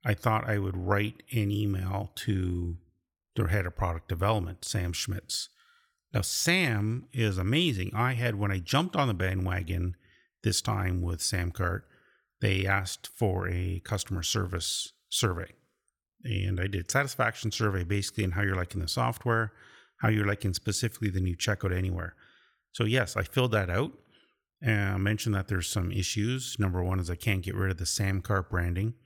I thought I would write an email to their head of product development, Sam Schmitz. Now Sam is amazing. I had when I jumped on the bandwagon this time with Samcart, they asked for a customer service survey. And I did. Satisfaction survey basically on how you're liking the software, how you're liking specifically the new checkout anywhere. So yes, I filled that out and I mentioned that there's some issues. Number one is I can't get rid of the Samcart branding